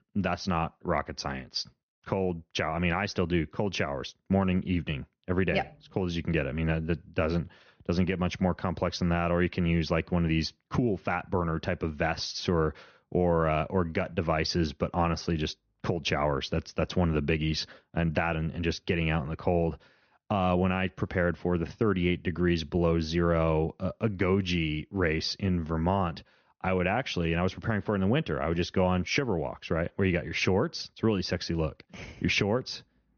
That's not rocket science. Cold shower. I mean, I still do cold showers, morning, evening, every day, yeah. as cold as you can get. I mean, that, that doesn't doesn't get much more complex than that. Or you can use like one of these cool fat burner type of vests or or uh, or gut devices. But honestly, just cold showers. That's that's one of the biggies, and that, and, and just getting out in the cold uh when i prepared for the 38 degrees below zero uh, a goji race in vermont i would actually and i was preparing for it in the winter i would just go on shiver walks right where you got your shorts it's a really sexy look your shorts